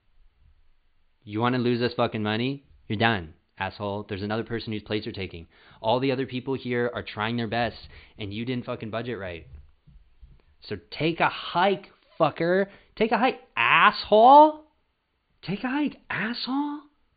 you want to lose this fucking money you're done asshole there's another person whose place you're taking all the other people here are trying their best and you didn't fucking budget right so take a hike fucker take a hike asshole take a hike asshole